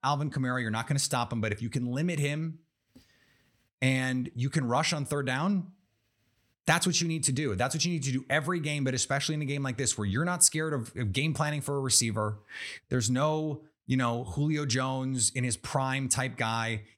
Alvin Kamara, you're not going to stop him, but if you can limit him and you can rush on third down, that's what you need to do. That's what you need to do every game, but especially in a game like this where you're not scared of game planning for a receiver. There's no you know Julio Jones in his prime type guy